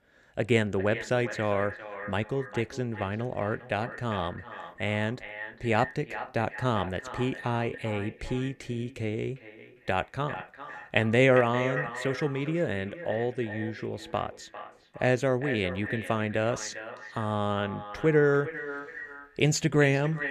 again the websites are com and p-optic.com. that's dot com. And they are on social media and all the usual spots, as are we. And you can find us on Twitter, Instagram.